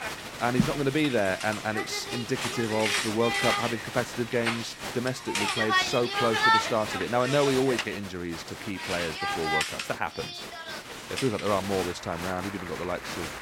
And he's not going to be there. And, and it's indicative of the World Cup having competitive games domestically played so close to the start of it. Now, I know we always get injuries to key players before World Cups. That happens. It feels like there are more this time around. You've even got the likes of.